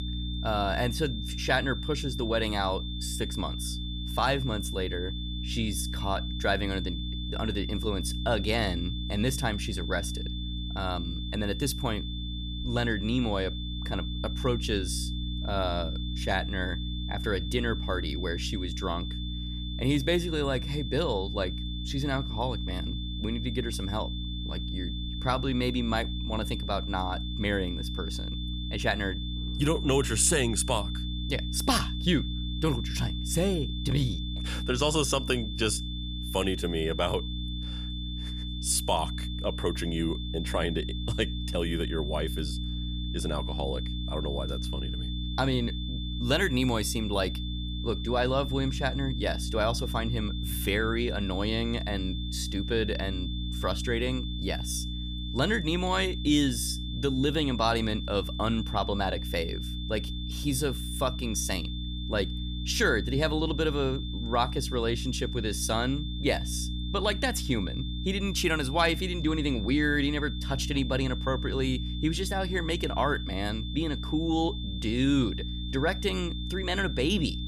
Uh, and so Shatner pushes the wedding out six months. Five months later, she's caught driving under the under the influence again, and this time she's arrested. Um, and then at this point, Leonard Nimoy a- kind of approaches uh, Shatner. After a dinner party where she was drunk, and he's basically like, "Hey, Bill, like she's an alcoholic, man. We need to get her some help. Like, you're, you probably, maybe, might want to think about not marrying this person." And Shatner, you don't know what you're saying, Spock. Yeah, Spock, you don't know what you're trying to say to me. There's also something just funny to me about Spock approaching you and trying to like tell you that your wife is is an alcoholic. I don't know why that's funny to me. I mean, Leonard Nimoy seemed like, look, do I love William Shatner? Yes. Do I also find him very annoying and stupid and frustrating? Yes. Leonard Nimoy is the living embodiment of unproblematic fave. Like, he's a fucking saint. Like, sure, did he have a little bit of a raucous relationship with his son? Yes. But, like, that's human. He didn't cheat on his wife. He didn't do anything weird. He never touched anybody inappropriately. He was just out here making art, man. Being a cool dude. Directing Three Men and a Baby.